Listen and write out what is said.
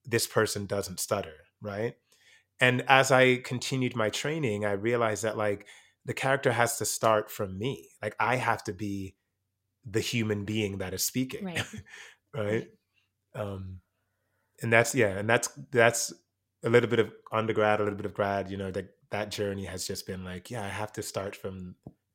this person doesn't stutter right and as i continued my training i realized that like the character has to start from me like i have to be the human being that is speaking right, right? right. um and that's yeah and that's that's a little bit of undergrad a little bit of grad you know that that journey has just been like yeah i have to start from